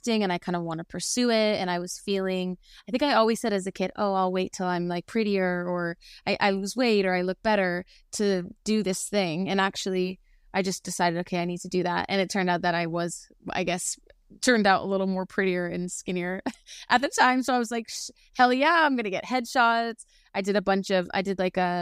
and I kind of want to pursue it. And I was feeling, I think I always said as a kid, oh, I'll wait till I'm like prettier or I, I lose weight or I look better to do this thing. And actually, I just decided, okay, I need to do that. And it turned out that I was, I guess, turned out a little more prettier and skinnier at the time. So I was like, hell yeah, I'm going to get headshots. I did a bunch of, I did like a